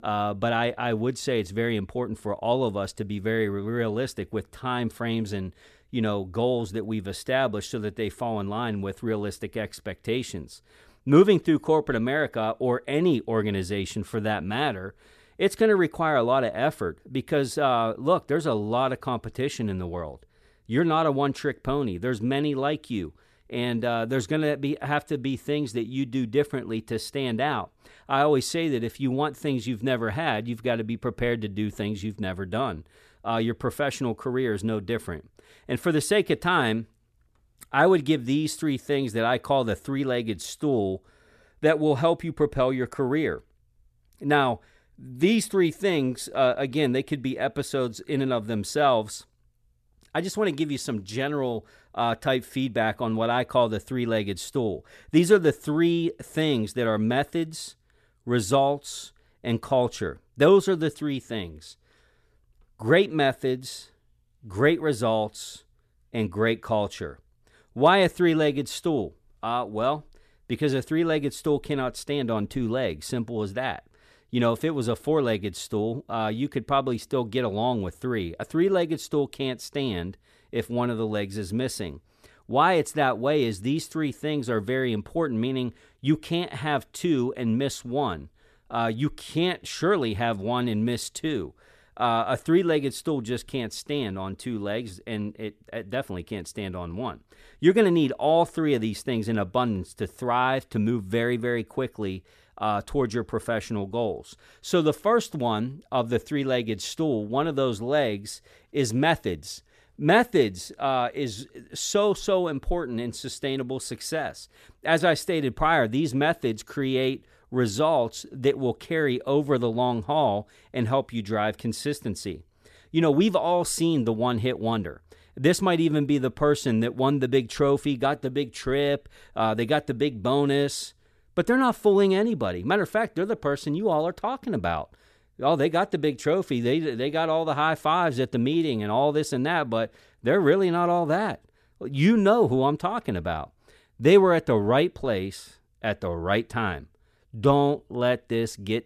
uh, but I, I would say it's very important for all of us to be very re- realistic with time frames and you know, goals that we've established so that they fall in line with realistic expectations moving through corporate america or any organization for that matter it's going to require a lot of effort because uh, look there's a lot of competition in the world you're not a one trick pony. There's many like you, and uh, there's gonna be, have to be things that you do differently to stand out. I always say that if you want things you've never had, you've gotta be prepared to do things you've never done. Uh, your professional career is no different. And for the sake of time, I would give these three things that I call the three legged stool that will help you propel your career. Now, these three things, uh, again, they could be episodes in and of themselves. I just want to give you some general uh, type feedback on what I call the three legged stool. These are the three things that are methods, results, and culture. Those are the three things great methods, great results, and great culture. Why a three legged stool? Uh, well, because a three legged stool cannot stand on two legs. Simple as that. You know, if it was a four-legged stool, uh, you could probably still get along with three. A three-legged stool can't stand if one of the legs is missing. Why it's that way is these three things are very important, meaning you can't have two and miss one. Uh, you can't surely have one and miss two. Uh, a three legged stool just can't stand on two legs, and it, it definitely can't stand on one. You're going to need all three of these things in abundance to thrive, to move very, very quickly uh, towards your professional goals. So, the first one of the three legged stool, one of those legs is methods. Methods uh, is so, so important in sustainable success. As I stated prior, these methods create Results that will carry over the long haul and help you drive consistency. You know, we've all seen the one hit wonder. This might even be the person that won the big trophy, got the big trip, uh, they got the big bonus, but they're not fooling anybody. Matter of fact, they're the person you all are talking about. Oh, they got the big trophy. They, they got all the high fives at the meeting and all this and that, but they're really not all that. You know who I'm talking about. They were at the right place at the right time. Don't let this get